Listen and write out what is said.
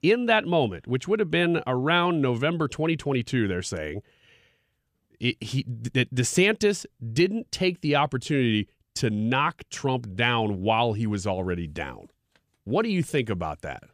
in that moment, which would have been around November 2022, they're saying it, he Desantis didn't take the opportunity to knock Trump down while he was already down. What do you think about that?